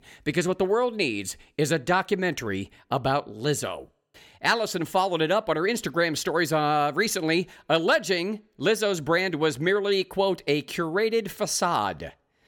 Because what the world needs is a documentary about Lizzo. Allison followed it up on her Instagram stories uh, recently, alleging Lizzo's brand was merely, quote, a curated facade.